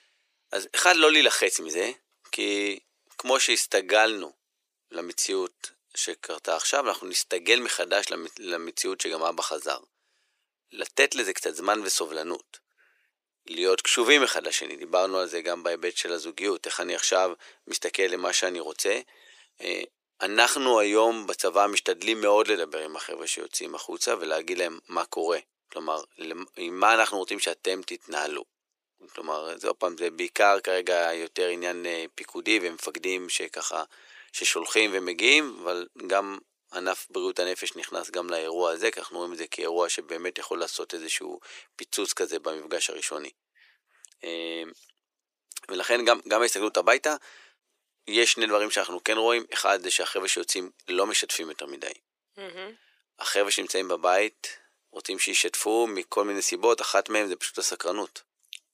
להם. ברור. אז אחד, לא לילחץ מזה, כי כמו שהסתגלנו למציאות שקרתה עכשיו, אנחנו נסתגל מחדש למציאות שגם אבא חזר. לתת לזה קצת זמן וסובלנות. להיות קשובים אחד לשני, דיברנו על זה גם בהיבט של הזוגיות, איך אני עכשיו מסתכל למה שאני רוצה. אנחנו היום בצבא משתדלים מאוד לדבר עם החבר'ה שיוצאים החוצה ולהגיד להם מה קורה. כלומר, עם למ... מה אנחנו רוצים שאתם תתנהלו. כלומר, זה עוד פעם, זה בעיקר כרגע יותר עניין פיקודי ומפקדים שככה, ששולחים ומגיעים, אבל גם ענף בריאות הנפש נכנס גם לאירוע הזה, כי אנחנו רואים את זה כאירוע שבאמת יכול לעשות איזשהו פיצוץ כזה במפגש הראשוני. ולכן גם ההסתכלות הביתה, יש שני דברים שאנחנו כן רואים. אחד, זה שהחבר'ה שיוצאים לא משתפים יותר מדי. Mm-hmm. החבר'ה שנמצאים בבית רוצים שישתפו מכל מיני סיבות, אחת מהן זה פשוט הסקרנות.